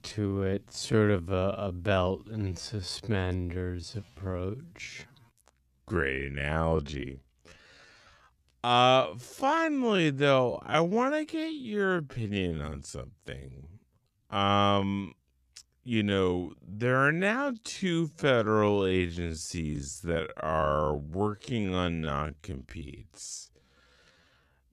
to it, sort of a, a belt and suspenders approach. Great analogy. Uh, finally, though, I want to get your opinion on something. Um, you know, there are now two federal agencies that are working on non competes.